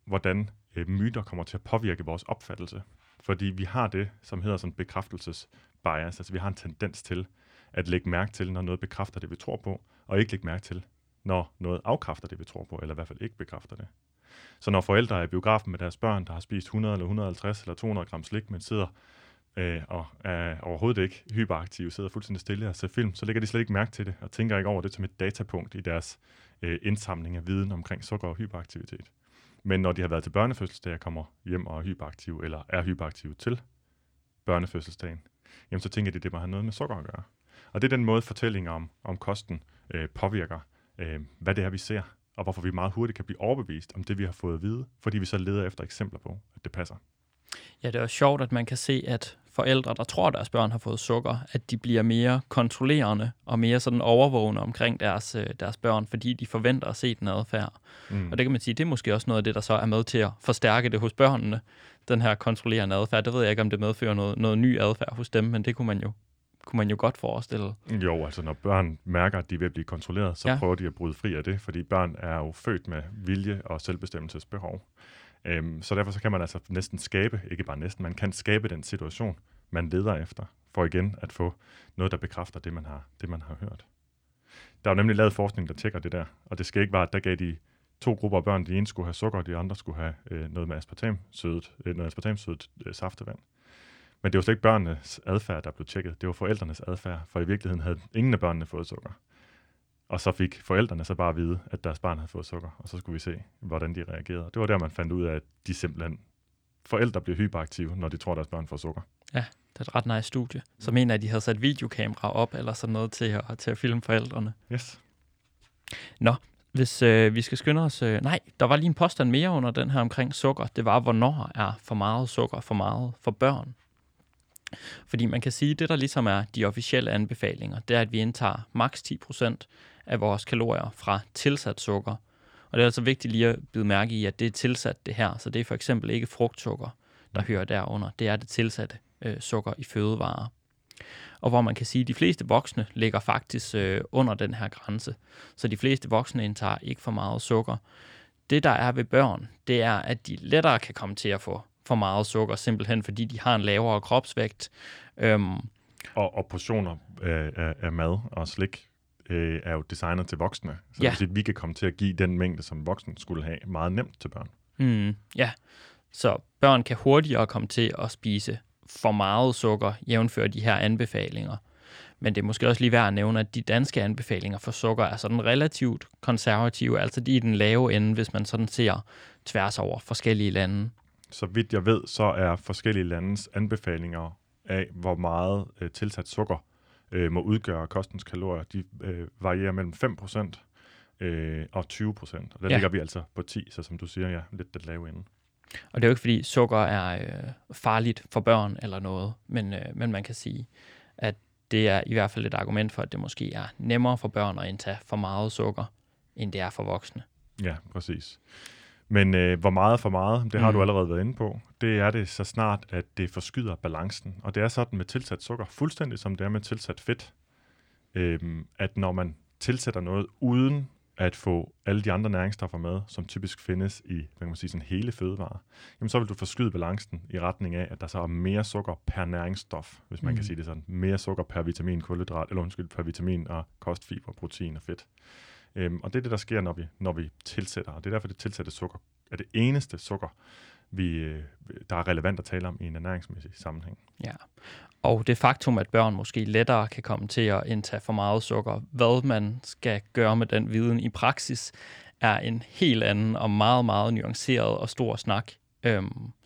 hvordan øh, myter kommer til at påvirke vores opfattelse. Fordi vi har det, som hedder sådan bekræftelsesbias, altså vi har en tendens til at lægge mærke til, når noget bekræfter det, vi tror på, og ikke lægge mærke til, når noget afkræfter det, vi tror på, eller i hvert fald ikke bekræfter det. Så når forældre er i biografen med deres børn, der har spist 100 eller 150 eller 200 gram slik, men sidder, og er overhovedet ikke hyperaktive, sidder fuldstændig stille og ser film, så lægger de slet ikke mærke til det, og tænker ikke over det som et datapunkt i deres indsamling af viden omkring sukker og hyperaktivitet. Men når de har været til børnefødselsdag og kommer hjem og er eller er hyperaktive til børnefødselsdagen, jamen så tænker de, at det må have noget med sukker at gøre. Og det er den måde fortællingen om, om kosten påvirker, hvad det er, vi ser, og hvorfor vi meget hurtigt kan blive overbevist om det, vi har fået at vide, fordi vi så leder efter eksempler på, at det passer. Ja, det er jo sjovt, at man kan se, at forældre, der tror, at deres børn har fået sukker, at de bliver mere kontrollerende og mere sådan overvågende omkring deres, deres børn, fordi de forventer at se den adfærd. Mm. Og det kan man sige, det er måske også noget af det, der så er med til at forstærke det hos børnene, den her kontrollerende adfærd. Det ved jeg ikke, om det medfører noget, noget ny adfærd hos dem, men det kunne man jo kunne man jo godt forestille. Jo, altså når børn mærker, at de vil blive kontrolleret, så ja. prøver de at bryde fri af det, fordi børn er jo født med vilje og selvbestemmelsesbehov så derfor så kan man altså næsten skabe, ikke bare næsten, man kan skabe den situation, man leder efter, for igen at få noget, der bekræfter det, man har, det, man har hørt. Der er jo nemlig lavet forskning, der tjekker det der, og det skal ikke være, at der gav de to grupper af børn, de ene skulle have sukker, og de andre skulle have øh, noget med aspartam-sødet, noget aspartam-sødet øh, Men det var slet ikke børnenes adfærd, der blev tjekket, det var forældrenes adfærd, for i virkeligheden havde ingen af børnene fået sukker. Og så fik forældrene så bare at vide, at deres barn havde fået sukker. Og så skulle vi se, hvordan de reagerede. Det var der, man fandt ud af, at de simpelthen forældre bliver hyperaktive, når de tror, at deres børn får sukker. Ja, det er et ret nice studie. Så mener at de havde sat videokamera op eller sådan noget til at, til at filme forældrene. Yes. Nå, hvis øh, vi skal skynde os... Øh, nej, der var lige en påstand mere under den her omkring sukker. Det var, hvornår er for meget sukker for meget for børn? fordi man kan sige, at det, der ligesom er de officielle anbefalinger, det er, at vi indtager maks 10% af vores kalorier fra tilsat sukker. Og det er altså vigtigt lige at blive mærke i, at det er tilsat det her, så det er for eksempel ikke frugtsukker, der hører derunder, det er det tilsatte sukker i fødevarer. Og hvor man kan sige, at de fleste voksne ligger faktisk under den her grænse, så de fleste voksne indtager ikke for meget sukker. Det, der er ved børn, det er, at de lettere kan komme til at få for meget sukker, simpelthen fordi de har en lavere kropsvægt. Um, og, og portioner af øh, er, er mad og slik øh, er jo designet til voksne, så ja. det sige, vi kan komme til at give den mængde, som voksne skulle have, meget nemt til børn. Mm, yeah. Så børn kan hurtigere komme til at spise for meget sukker, jævnført de her anbefalinger. Men det er måske også lige værd at nævne, at de danske anbefalinger for sukker er sådan relativt konservative, altså de er i den lave ende, hvis man sådan ser tværs over forskellige lande. Så vidt jeg ved, så er forskellige landes anbefalinger af, hvor meget øh, tilsat sukker øh, må udgøre kostens kalorier, de øh, varierer mellem 5% øh, og 20%. Og der ja. ligger vi altså på 10%, så som du siger, ja, lidt det lave ende. Og det er jo ikke fordi, sukker er øh, farligt for børn eller noget, men, øh, men man kan sige, at det er i hvert fald et argument for, at det måske er nemmere for børn at indtage for meget sukker, end det er for voksne. Ja, præcis men øh, hvor meget for meget, det har mm. du allerede været inde på. Det er det så snart, at det forskyder balancen. Og det er sådan med tilsat sukker fuldstændig, som det er med tilsat fedt, øhm, at når man tilsætter noget uden at få alle de andre næringsstoffer med, som typisk findes i, hvad kan man sige en hele fødevare, så vil du forskyde balancen i retning af, at der så er mere sukker per næringsstof, hvis man mm. kan sige det sådan, mere sukker per vitamin, eller undskyld, per vitamin og kostfiber, protein og fedt. Øhm, og det er det, der sker, når vi, når vi tilsætter. Og det er derfor, at det tilsatte sukker er det eneste sukker, vi, der er relevant at tale om i en ernæringsmæssig sammenhæng. Ja. Og det faktum, at børn måske lettere kan komme til at indtage for meget sukker, hvad man skal gøre med den viden i praksis, er en helt anden og meget, meget nuanceret og stor snak.